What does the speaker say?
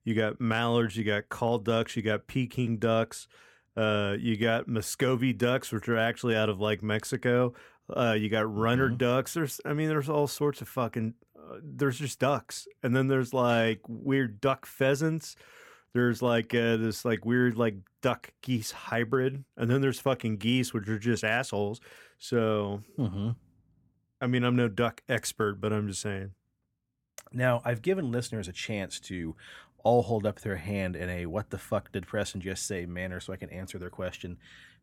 You got mallards. You got call ducks. You got Peking ducks. Uh you got Muscovy ducks, which are actually out of like Mexico. Uh you got runner mm-hmm. ducks. There's I mean, there's all sorts of fucking uh, there's just ducks. And then there's like weird duck pheasants. There's like uh this like weird like duck geese hybrid, and then there's fucking geese, which are just assholes. So mm-hmm. I mean, I'm no duck expert, but I'm just saying. Now I've given listeners a chance to all hold up their hand in a "what the fuck" did Preston just say? Manner so I can answer their question.